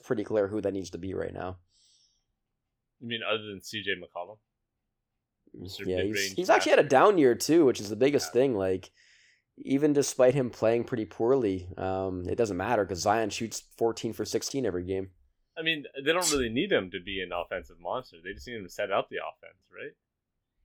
pretty clear who that needs to be right now. You mean other than C.J. McCollum? Yeah, he's, he's actually had a down year too, which is the biggest yeah. thing. Like. Even despite him playing pretty poorly, um, it doesn't matter because Zion shoots fourteen for sixteen every game. I mean, they don't really need him to be an offensive monster. They just need him to set up the offense, right?